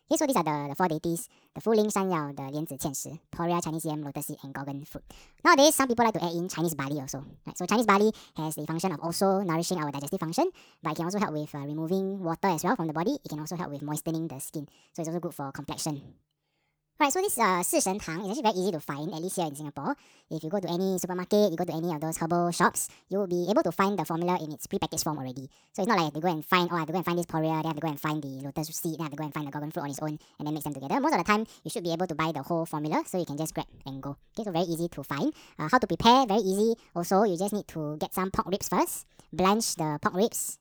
so these are the the four deities the Fuling, Shan-yao, the Lianzi, Qian Shi Poria, Chinese yam, lotus seed and gorgon fruit nowadays some people like to add in chinese barley also right so chinese barley has the function of also nourishing our digestive function but it can also help with uh, removing water as well from the body. It can also help with moistening the skin. So it's also good for complexion. Alright, so this uh, Shishen Tang is actually very easy to find, at least here in Singapore. If you go to any supermarket, you go to any of those herbal shops, you will be able to find the formula in its pre packaged form already. So it's not like you go and find. Oh, I have to go and find this poria. Then I have to go and find the lotus seed. Then I have to go and find the gorgon fruit on its own, and then mix them together. Most of the time, you should be able to buy the whole formula, so you can just grab and go. Okay, so very easy to find. Uh, how to prepare? Very easy. Also, you just need to get some pork ribs first. Blanch the pork ribs